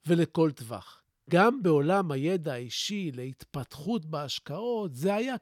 ולכל טווח. גם בעולם הידע האישי להתפתחות בהשקעות זה היה